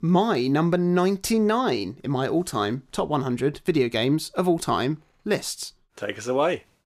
my number 99 in my all time top 100 video games of all time lists. Take us away.